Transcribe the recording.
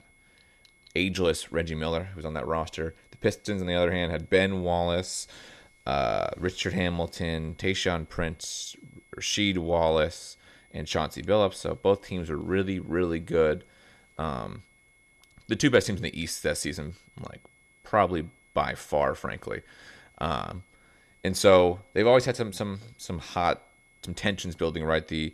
ageless Reggie Miller who was on that roster. The Pistons, on the other hand, had Ben Wallace, uh, Richard Hamilton, Tayshaun Prince, Rasheed Wallace. And Chauncey Billups, so both teams are really, really good. Um, the two best teams in the East this season, like probably by far, frankly. Um, and so they've always had some, some, some hot, some tensions building, right? The